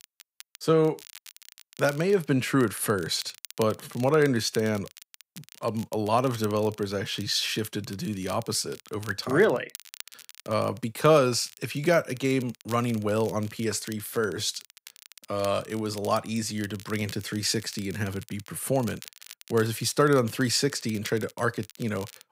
So that may have been true at first, but from what I understand a lot of developers actually shifted to do the opposite over time. Really? Uh, because if you got a game running well on PS3 first, uh, it was a lot easier to bring it to 360 and have it be performant. Whereas if you started on 360 and tried to archi- you know,